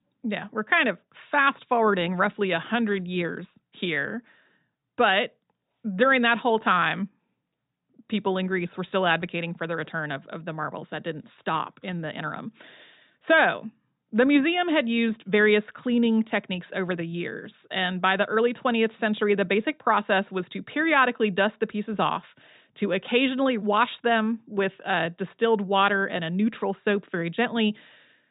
yeah we're kind of fast-forwarding roughly a hundred years here. But during that whole time, people in Greece were still advocating for the return of, of the marbles that didn't stop in the interim. So the museum had used various cleaning techniques over the years. And by the early twentieth century, the basic process was to periodically dust the pieces off, to occasionally wash them with a uh, distilled water and a neutral soap very gently.